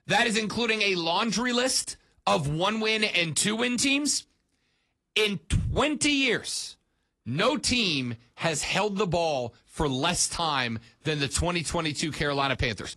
That is including a laundry list of one-win and two-win teams in 20 years. No team has held the ball for less time than the 2022 Carolina Panthers.